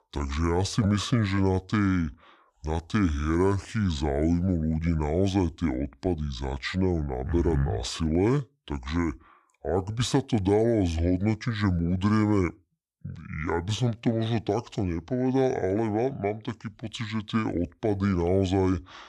takže ja si myslím, že na tej, na tej hierarchii záujmu ľudí naozaj tie odpady začínajú naberať mm-hmm. na sile, takže ak by sa to dalo zhodnotiť, že múdrieme... Ja by som to možno takto nepovedal, ale mám taký pocit, že tie odpady naozaj